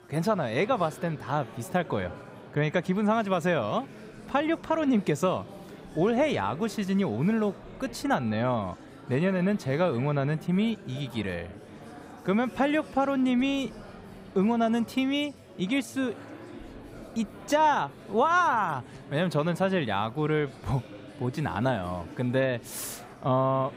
괜찮아요. 애가 봤을 땐다 비슷할 거예요. 그러니까 기분 상하지 마세요. 8685님께서, 올해 야구 시즌이 오늘로 끝이 났네요. 내년에는 제가 응원하는 팀이 이기기를. 그러면 8685님이 응원하는 팀이 이길 수 있자 와 왜냐면 저는 사실 야구를 보, 보진 않아요 근데 어